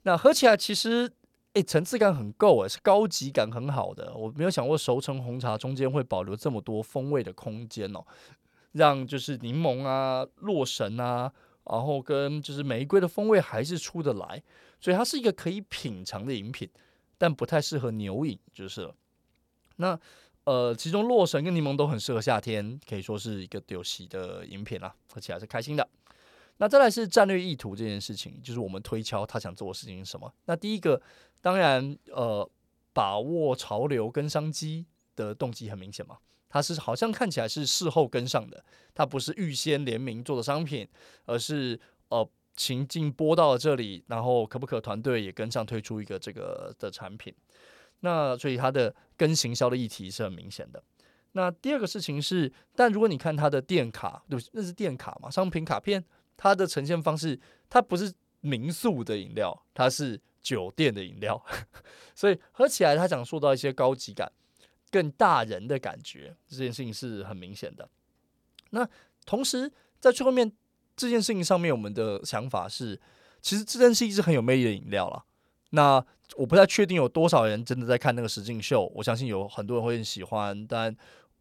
那喝起来其实。哎，层次感很够诶，是高级感很好的。我没有想过熟成红茶中间会保留这么多风味的空间哦，让就是柠檬啊、洛神啊，然后跟就是玫瑰的风味还是出得来，所以它是一个可以品尝的饮品，但不太适合牛饮就是那呃，其中洛神跟柠檬都很适合夏天，可以说是一个调息的饮品啦、啊，而且还是开心的。那再来是战略意图这件事情，就是我们推敲他想做的事情是什么。那第一个，当然呃，把握潮流跟商机的动机很明显嘛，它是好像看起来是事后跟上的，它不是预先联名做的商品，而是呃情境播到了这里，然后可不可团队也跟上推出一个这个的产品。那所以它的跟行销的议题是很明显的。那第二个事情是，但如果你看它的电卡，对，那是电卡嘛，商品卡片。它的呈现方式，它不是民宿的饮料，它是酒店的饮料，所以喝起来它想受到一些高级感、更大人的感觉，这件事情是很明显的。那同时在最后面这件事情上面，我们的想法是，其实这真是一支很有魅力的饮料了。那我不太确定有多少人真的在看那个实景秀，我相信有很多人会很喜欢，但。